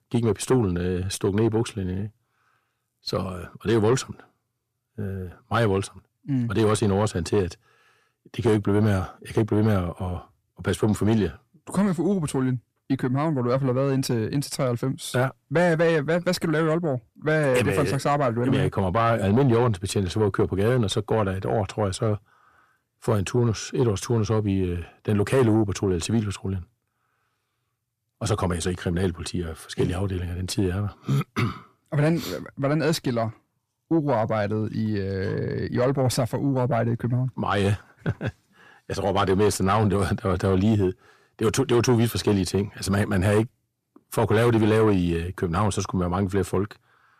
Gik med pistolen, stod ned i bukslen, ikke? Så, og det er jo voldsomt. Øh, Meget voldsomt. Mm. Og det er jo også en årsag til, at, kan jeg, ikke blive ved med at jeg kan ikke blive ved med at, at, at passe på min familie. Du kom jo fra uru i København, hvor du i hvert fald har været indtil, indtil 93. Ja. Hvad, hvad, hvad, hvad skal du lave i Aalborg? Hvad jamen, er det for en slags arbejde, du ender jamen, jeg med? kommer bare almindelig ordensbetjent, så jeg kører på gaden, og så går der et år, tror jeg, så får jeg en turnus, et års turnus op i øh, den lokale ugepatrulje, eller civilpatruljen. Og så kommer jeg så i kriminalpolitiet og forskellige afdelinger, den tid jeg er der. Og hvordan, hvordan adskiller uroarbejdet i, øh, i Aalborg sig fra uroarbejdet i København? Nej, ja. Jeg tror bare, det var mest af navn, der, var, var, var, var, lighed. Det var, to, det var to vidt forskellige ting. Altså man, man ikke, for at kunne lave det, vi laver i øh, København, så skulle man have mange flere folk